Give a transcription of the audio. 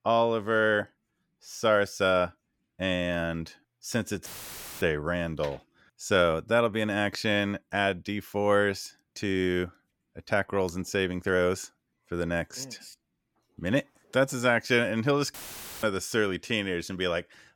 Oliver, Sarsa, and since it's birthday, Randall. So that'll be an action. Add D4s to attack rolls and saving throws for the next Thanks. minute. That's his action. And he'll just get front of the surly teenagers and be like,